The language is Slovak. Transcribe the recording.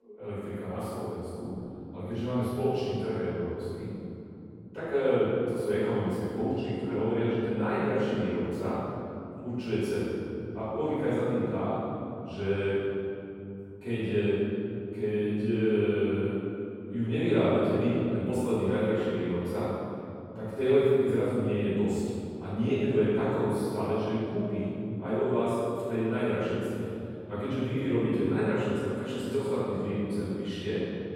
elektrika na Slovensku, ale keďže máme spoločný trh európsky, tak to sú ekonomické poučky, ktoré hovoria, že ten najdrahší výrobca určuje cenu. A logika je za tým tá, že keď, keď, ju nevyrábate vy, ten posledný najdrahší výrobca, tak tej elektriky zrazu nie je dosť. A niekto je v takom stave, že ju kúpi aj od vás v tej najdrahšej cene. No a keďže vy vyrobíte v najdrahšej cenu, tak všetci z ostatní zdvihnú cenu vyššie.